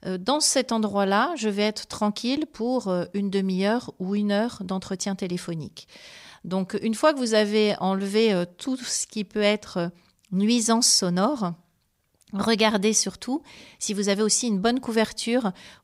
dans cet endroit-là, je vais être tranquille pour une demi-heure ou une heure d'entretien téléphonique Donc, une fois que vous avez enlevé tout ce qui peut être nuisance sonore, Regardez surtout si vous avez aussi une bonne couverture